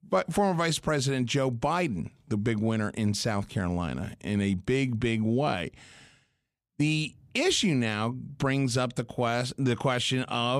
but former Vice President Joe Biden, the big winner in South Carolina in a big, big way. The issue now brings up the quest, the question